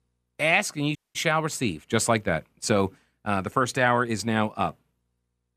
Ask and you shall receive, just like that. So uh, the first hour is now up.